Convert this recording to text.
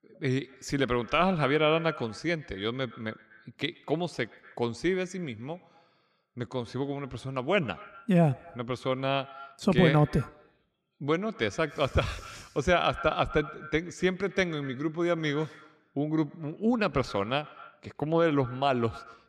y si le preguntabas a Javier Arana, consciente, yo me. me que, ¿Cómo se concibe a sí mismo? Me concibo como una persona buena. Yeah. Una persona. son que... buenote. Buenote, exacto. Hasta, o sea, hasta, hasta ten, siempre tengo en mi grupo de amigos un grupo, una persona que es como de los malos,